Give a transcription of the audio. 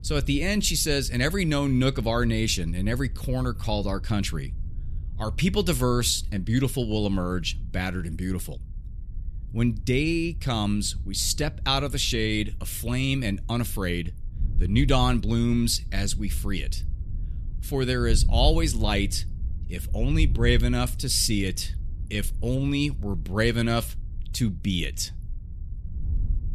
So at the end, she says, "In every known nook of our nation, in every corner called our country, our people, diverse and beautiful, will emerge battered and beautiful. When day comes, we step out of the shade, aflame and unafraid. The new dawn blooms as we free it." for there is always light if only brave enough to see it if only we're brave enough to be it